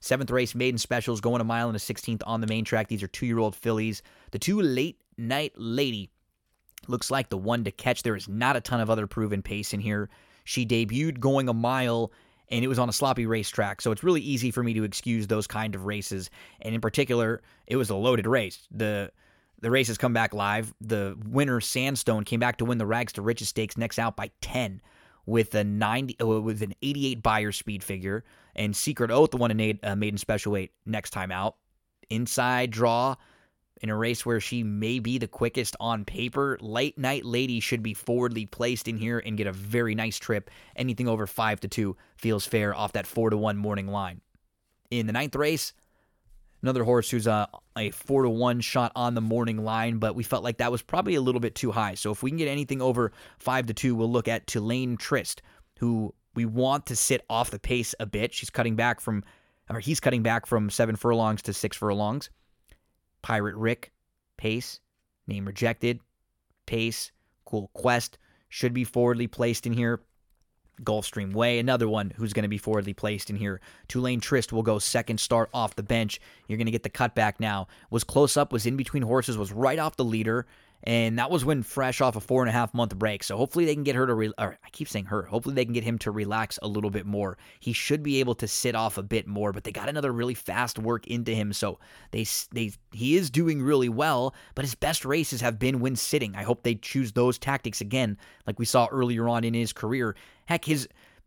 seventh race maiden specials going a mile in a 16th on the main track these are two year old fillies the two late night lady Looks like the one to catch. There is not a ton of other proven pace in here. She debuted going a mile, and it was on a sloppy racetrack, so it's really easy for me to excuse those kind of races. And in particular, it was a loaded race. the The race has come back live. The winner, Sandstone, came back to win the Rags to Riches Stakes next out by ten with a ninety with an eighty eight buyer speed figure. And Secret Oath the one in eight maiden special weight, next time out inside draw. In a race where she may be the quickest on paper, Light Night Lady should be forwardly placed in here and get a very nice trip. Anything over five to two feels fair off that four to one morning line. In the ninth race, another horse who's a, a four to one shot on the morning line, but we felt like that was probably a little bit too high. So if we can get anything over five to two, we'll look at Tulane Trist, who we want to sit off the pace a bit. She's cutting back from, or he's cutting back from seven furlongs to six furlongs. Pirate Rick, Pace, name rejected, Pace, Cool Quest, should be forwardly placed in here. Gulfstream Way, another one who's going to be forwardly placed in here. Tulane Trist will go second start off the bench. You're going to get the cutback now. Was close up, was in between horses, was right off the leader and that was when fresh off a four and a half month break so hopefully they can get her to re- or i keep saying her hopefully they can get him to relax a little bit more he should be able to sit off a bit more but they got another really fast work into him so they, they he is doing really well but his best races have been when sitting i hope they choose those tactics again like we saw earlier on in his career heck his